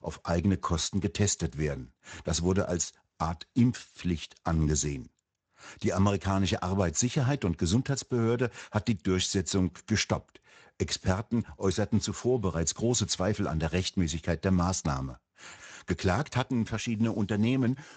auf eigene Kosten getestet werden. Das wurde als Art Impfpflicht angesehen. Die amerikanische Arbeitssicherheit und Gesundheitsbehörde hat die Durchsetzung gestoppt. Experten äußerten zuvor bereits große Zweifel an der Rechtmäßigkeit der Maßnahme. Geklagt hatten verschiedene Unternehmen